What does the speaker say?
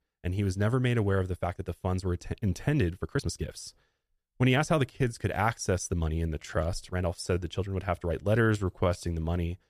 and he was never made aware of the fact that the funds were int- intended for christmas gifts when he asked how the kids could access the money in the trust randolph said the children would have to write letters requesting the money